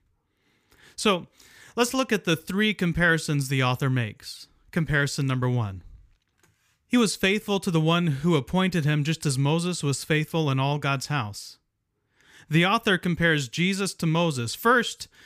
So let's look at the three comparisons the author makes. Comparison number one He was faithful to the one who appointed him, just as Moses was faithful in all God's house. The author compares Jesus to Moses. First,